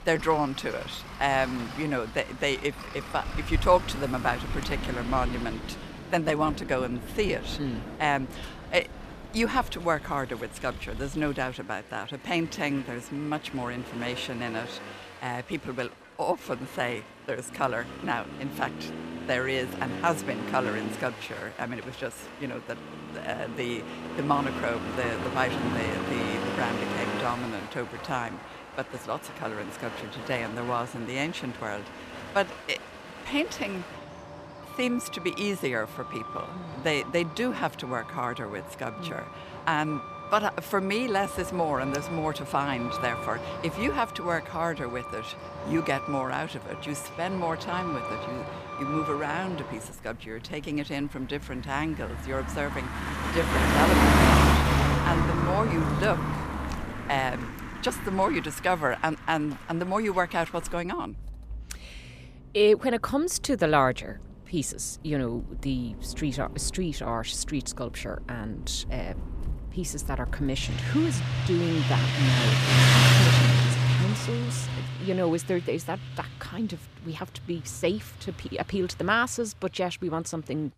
they're drawn to it. Um, you know, they, they if if, uh, if you talk to them about a particular monument, then they want to go and see it. Mm. Um, I, you have to work harder with sculpture. There's no doubt about that. A painting, there's much more information in it. Uh, people will often say there's colour. Now, in fact, there is and has been colour in sculpture. I mean, it was just you know that uh, the the monochrome, the, the white and the, the the brown became dominant over time. But there's lots of colour in sculpture today, and there was in the ancient world. But it, painting. Seems to be easier for people. Mm. They, they do have to work harder with sculpture. Mm. Um, but for me, less is more, and there's more to find, therefore. If you have to work harder with it, you get more out of it. You spend more time with it. You, you move around a piece of sculpture. You're taking it in from different angles. You're observing different elements of it. And the more you look, um, just the more you discover, and, and, and the more you work out what's going on. It, when it comes to the larger, Pieces, you know, the street art, street art, street sculpture, and uh, pieces that are commissioned. Who is doing that nowadays? Who's commissioning it? Is it councils? You know, is there is that that kind of we have to be safe to pe- appeal to the masses, but yet we want something